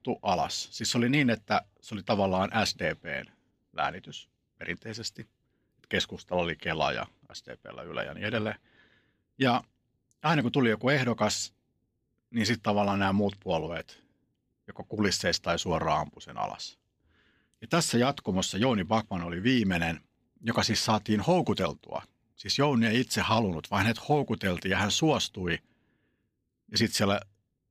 alas. Siis oli niin, että se oli tavallaan SDPn läänitys perinteisesti keskustalla oli Kela ja lä Yle ja niin edelleen. Ja aina kun tuli joku ehdokas, niin sitten tavallaan nämä muut puolueet joko kulisseista tai suoraan ampui sen alas. Ja tässä jatkumossa Jouni Bakman oli viimeinen, joka siis saatiin houkuteltua. Siis Jouni ei itse halunnut, vaan hänet houkuteltiin ja hän suostui. Ja sitten siellä